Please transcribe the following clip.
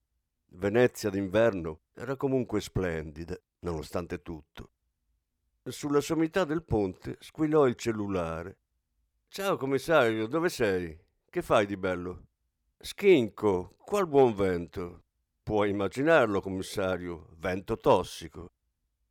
Venezia d'inverno era comunque splendida, nonostante tutto. Sulla sommità del ponte squillò il cellulare. Ciao commissario, dove sei? Che fai di bello? Schinco, qual buon vento? Puoi immaginarlo, commissario, vento tossico.